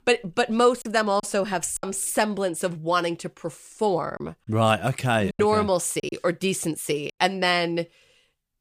but but most of them also have some semblance of wanting to perform right okay normalcy okay. or decency and then